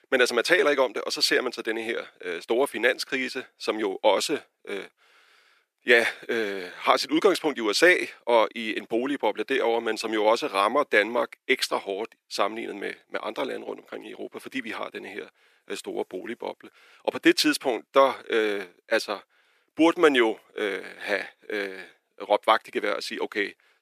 Men altså man taler ikke om det, og så ser man så denne her øh, store finanskrise, som jo også øh, ja, øh, har sit udgangspunkt i USA og i en boligboble derovre, men som jo også rammer Danmark ekstra hårdt sammenlignet med, med andre lande rundt omkring i Europa, fordi vi har denne her af store boligboble. Og på det tidspunkt, der øh, altså, burde man jo øh, have øh, råbt vagt i gevær og sige, okay,